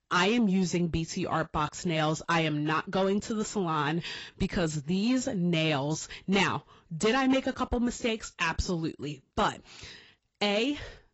I am using BC Art Box nails. I am not going to the salon because these nails. Now, did I make a couple mistakes? Absolutely, but a